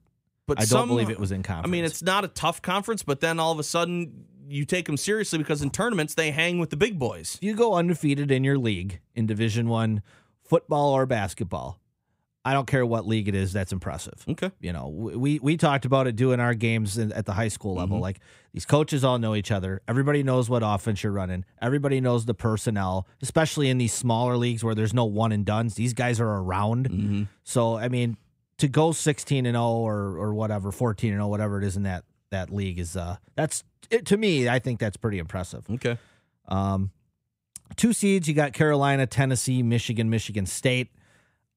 but I don't some, believe it was in conference. I mean, it's not a tough conference, but then all of a sudden you take them seriously because in tournaments they hang with the big boys. If you go undefeated in your league in Division One football or basketball. I don't care what league it is, that's impressive. Okay. You know, we we talked about it doing our games at the high school level. Mm-hmm. Like these coaches all know each other. Everybody knows what offense you're running. Everybody knows the personnel, especially in these smaller leagues where there's no one and duns. These guys are around. Mm-hmm. So, I mean, to go 16 and 0 or or whatever, 14 and 0 whatever it is in that that league is uh that's it, to me, I think that's pretty impressive. Okay. Um two seeds, you got Carolina, Tennessee, Michigan, Michigan State.